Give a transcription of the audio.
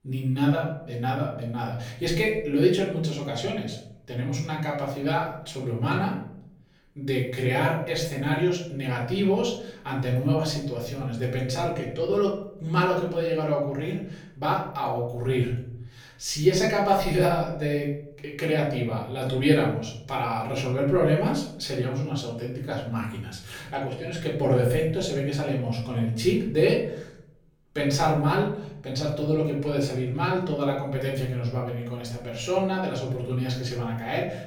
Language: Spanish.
ni nada, de nada, de nada. Y es que, lo he dicho en muchas ocasiones, tenemos una capacidad sobrehumana de crear escenarios negativos ante nuevas situaciones, de pensar que todo lo malo que puede llegar a ocurrir va a ocurrir. Si esa capacidad de creativa la tuviéramos para resolver problemas seríamos unas auténticas máquinas la cuestión es que por defecto se ve que salimos con el chip de pensar mal pensar todo lo que puede salir mal toda la competencia que nos va a venir con esta persona de las oportunidades que se van a caer